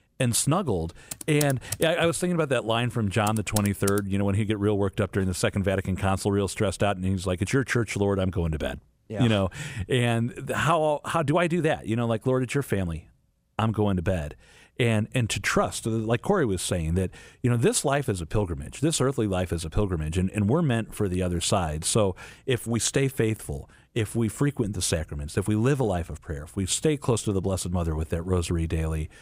And snuggled, and I was thinking about that line from John the twenty third. You know, when he get real worked up during the Second Vatican Council, real stressed out, and he's like, "It's your church, Lord. I'm going to bed." Yeah. You know, and how how do I do that? You know, like Lord, it's your family. I'm going to bed, and and to trust, like Corey was saying, that you know, this life is a pilgrimage. This earthly life is a pilgrimage, and and we're meant for the other side. So if we stay faithful. If we frequent the sacraments, if we live a life of prayer, if we stay close to the Blessed Mother with that rosary daily,